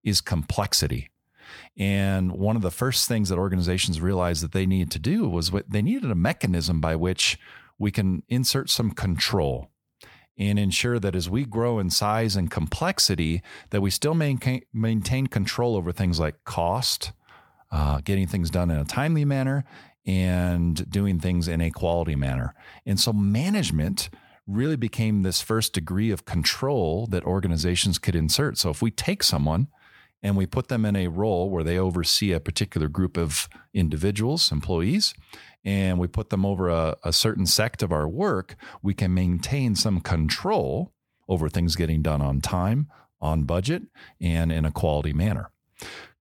is complexity. And one of the first things that organizations realized that they needed to do was what they needed a mechanism by which we can insert some control and ensure that as we grow in size and complexity, that we still maintain control over things like cost, uh, getting things done in a timely manner. And doing things in a quality manner. And so management really became this first degree of control that organizations could insert. So if we take someone and we put them in a role where they oversee a particular group of individuals, employees, and we put them over a, a certain sect of our work, we can maintain some control over things getting done on time, on budget, and in a quality manner.